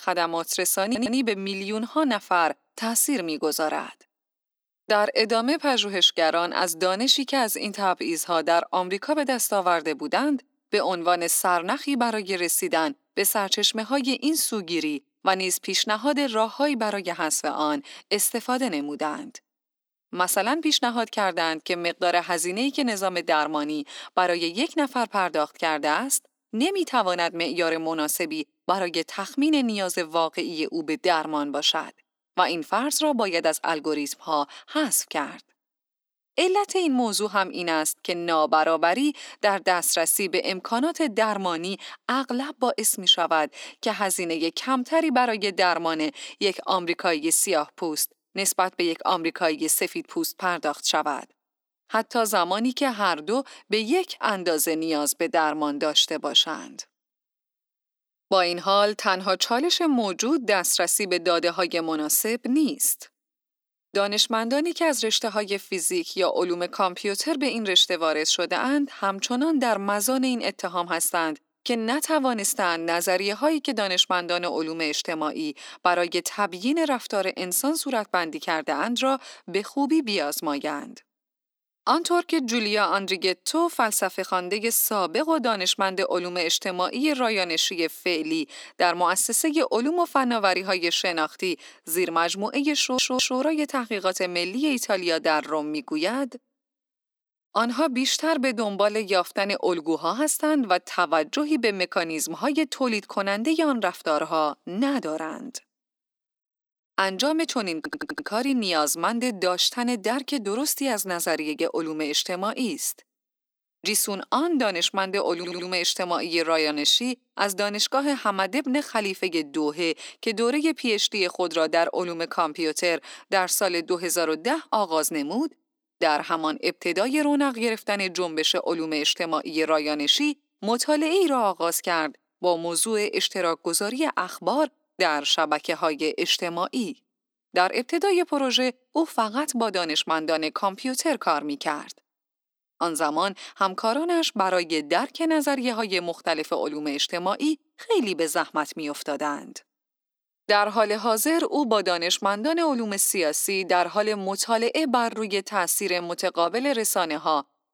خدمات رسانی به میلیون ها نفر تاثیر میگذارد. در ادامه پژوهشگران از دانشی که از این تبعیضها در آمریکا به دست آورده بودند به عنوان سرنخی برای رسیدن به سرچشمه های این سوگیری و نیز پیشنهاد راههایی برای حذف آن استفاده نمودند مثلا پیشنهاد کردند که مقدار هزینه‌ای که نظام درمانی برای یک نفر پرداخت کرده است نمیتواند معیار مناسبی برای تخمین نیاز واقعی او به درمان باشد و این فرض را باید از الگوریتم ها حذف کرد. علت این موضوع هم این است که نابرابری در دسترسی به امکانات درمانی اغلب باعث می شود که هزینه کمتری برای درمان یک آمریکایی سیاه پوست نسبت به یک آمریکایی سفید پوست پرداخت شود. حتی زمانی که هر دو به یک اندازه نیاز به درمان داشته باشند. با این حال تنها چالش موجود دسترسی به داده های مناسب نیست. دانشمندانی که از رشته های فیزیک یا علوم کامپیوتر به این رشته وارد شده اند، همچنان در مزان این اتهام هستند که نتوانستند نظریه هایی که دانشمندان علوم اجتماعی برای تبیین رفتار انسان صورت بندی کرده اند را به خوبی بیازمایند. آنطور که جولیا آندریگتو فلسفه خانده سابق و دانشمند علوم اجتماعی رایانشی فعلی در مؤسسه علوم و فناوری های شناختی زیر مجموعه شورای تحقیقات ملی ایتالیا در روم می گوید، آنها بیشتر به دنبال یافتن الگوها هستند و توجهی به مکانیزم های تولید کننده آن رفتارها ندارند. انجام چنین کاری نیازمند داشتن درک درستی از نظریه علوم اجتماعی است. جیسون آن دانشمند علوم اجتماعی رایانشی از دانشگاه حمد ابن خلیفه دوهه که دوره پیشتی خود را در علوم کامپیوتر در سال 2010 آغاز نمود، در همان ابتدای رونق گرفتن جنبش علوم اجتماعی رایانشی مطالعه را آغاز کرد با موضوع اشتراک گذاری اخبار در شبکه های اجتماعی. در ابتدای پروژه او فقط با دانشمندان کامپیوتر کار می کرد. آن زمان همکارانش برای درک نظریه های مختلف علوم اجتماعی خیلی به زحمت می افتادند. در حال حاضر او با دانشمندان علوم سیاسی در حال مطالعه بر روی تأثیر متقابل رسانه ها